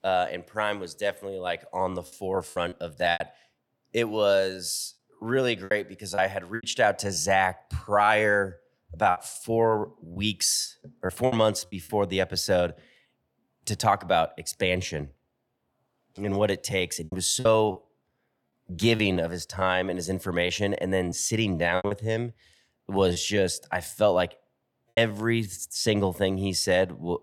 Uh, and Prime was definitely like on the forefront of that. It was really great because I had reached out to Zach prior, about four weeks or four months before the episode, to talk about expansion and what it takes. And he was so giving of his time and his information. And then sitting down with him was just, I felt like, Every single thing he said